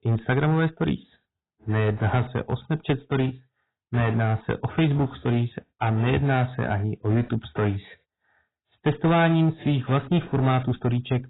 Instagramové stories, nejedná se o Snapchat stories, nejedná se o Facebook stories a nejedná se ani o YouTube stories. S testováním svých vlastních formátů storíček